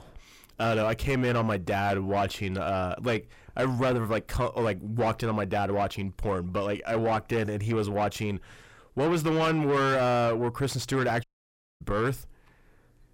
I uh, don't know I came in on my dad watching uh, like I'd rather have like come, like walked in on my dad watching porn but like I walked in and he was watching What was the one where uh where Kristen Stewart actually birth?